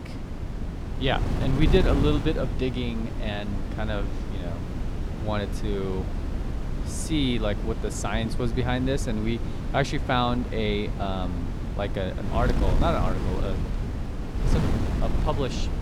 Yeah and we did a little bit of digging and kind of you know wanted to see like what the science was behind this and we actually found a um, like a, an article not an article a some a publish